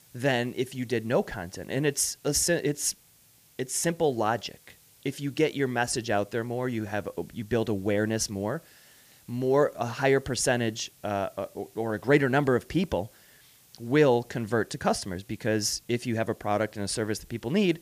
than if you did no content. And it's, a, it's, it's simple logic. If you get your message out there more, you, have, you build awareness more more a higher percentage uh, or a greater number of people will convert to customers because if you have a product and a service that people need